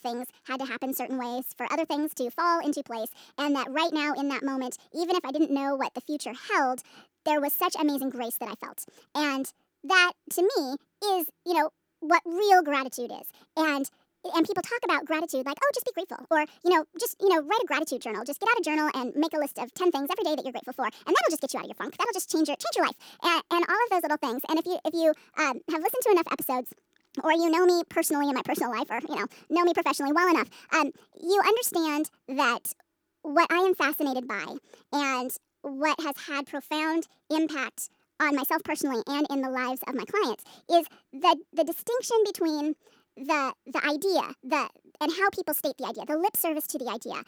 things had to happen certain ways for other things to fall into place and that right now in that moment even if i didn't know what the future held there was such amazing grace that i felt and that to me is you know what real gratitude is and and people talk about gratitude like oh just be grateful or you know just you know write a gratitude journal just get out a journal and make a list of 10 things every day that you're grateful for and that'll just get you out of your funk that'll just change your change your life and and all of those little things and if you if you um, have listened to enough episodes or you know me personally in my personal life or you know know me professionally well enough um, you understand that what i am fascinated by and what has had profound impact on myself personally and in the lives of my clients is the the distinction between the the idea the and how people state the idea the lip service to the idea